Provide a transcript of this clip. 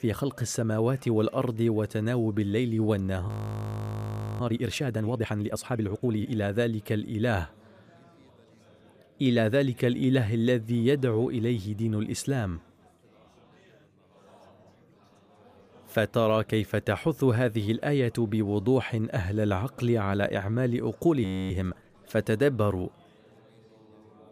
خلق السماوات والأرض وتناوب الليل والنهار إرشادًا واضحًا لأصحاب العقول إلى ذلك الإله، إلى ذلك الإله الذي يدعو إليه دين الإسلام، فترى كيف تحث هذه الآية بوضوح أهل العقل على إعمال عقولهم، فتدبروا.